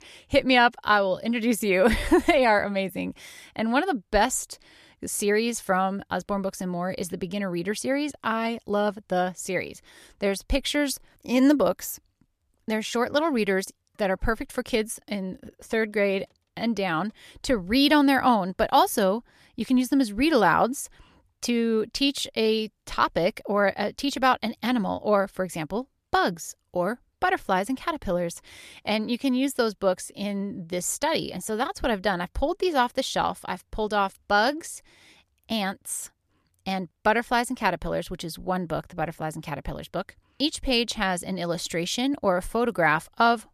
hit me up. I will introduce you. they are amazing. And one of the best series from Osborne Books and More is the Beginner Reader series. I love the series. There's pictures in the books, they're short little readers that are perfect for kids in third grade and down to read on their own, but also you can use them as read alouds to teach a topic or teach about an animal or, for example, bugs or. Butterflies and caterpillars. And you can use those books in this study. And so that's what I've done. I've pulled these off the shelf. I've pulled off Bugs, Ants, and Butterflies and Caterpillars, which is one book, the Butterflies and Caterpillars book. Each page has an illustration or a photograph of